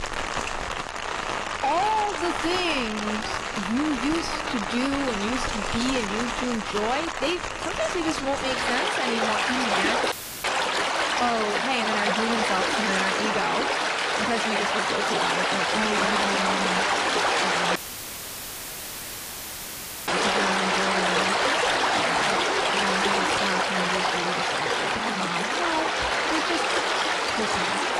all the things you used to do and used to be and used to enjoy they sometimes they just won't make sense anymore and that's okay and then our human selves come in our ego and tries to make us feel guilty about it like oh you're a bad mom now because you're not enjoying i don't know going to this park and you used to you're distracted bad mom no you're just coping